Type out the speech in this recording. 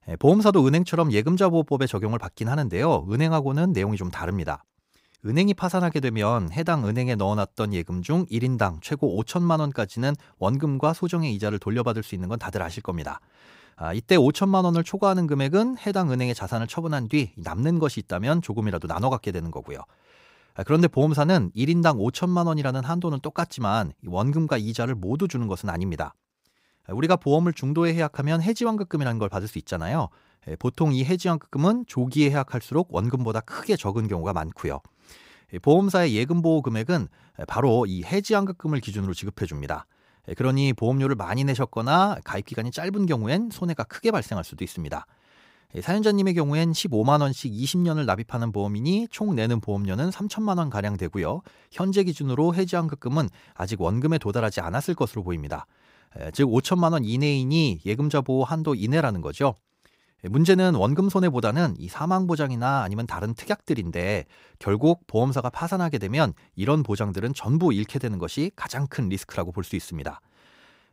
보험사도 은행처럼 예금자 보호법에 적용을 받긴 하는데요, 은행하고는 내용이 좀 다릅니다. 은행이 파산하게 되면 해당 은행에 넣어놨던 예금 중 1인당 최고 5천만 원까지는 원금과 소정의 이자를 돌려받을 수 있는 건 다들 아실 겁니다. 이때 5천만 원을 초과하는 금액은 해당 은행의 자산을 처분한 뒤 남는 것이 있다면 조금이라도 나눠 갖게 되는 거고요. 그런데 보험사는 1인당 5천만 원이라는 한도는 똑같지만 원금과 이자를 모두 주는 것은 아닙니다. 우리가 보험을 중도에 해약하면 해지환급금이라는 걸 받을 수 있잖아요. 보통 이 해지환급금은 조기에 해약할수록 원금보다 크게 적은 경우가 많고요. 보험사의 예금보호금액은 바로 이 해지환급금을 기준으로 지급해 줍니다. 그러니 보험료를 많이 내셨거나 가입 기간이 짧은 경우엔 손해가 크게 발생할 수도 있습니다. 사연자님의 경우엔 15만 원씩 20년을 납입하는 보험이니 총 내는 보험료는 3천만 원 가량 되고요. 현재 기준으로 해지환급금은 아직 원금에 도달하지 않았을 것으로 보입니다. 즉 5천만 원 이내이니 예금자 보호 한도 이내라는 거죠. 문제는 원금 손해보다는 이 사망 보장이나 아니면 다른 특약들인데 결국 보험사가 파산하게 되면 이런 보장들은 전부 잃게 되는 것이 가장 큰 리스크라고 볼수 있습니다.